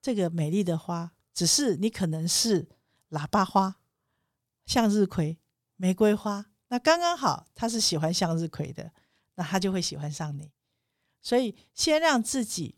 这个美丽的花。只是你可能是喇叭花、向日葵、玫瑰花，那刚刚好，他是喜欢向日葵的，那他就会喜欢上你。所以，先让自己